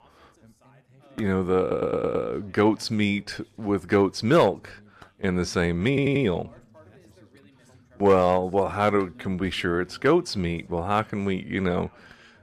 you know the goats meat with goats milk in the same meal well well how do can we sure it's goats meat well how can we you know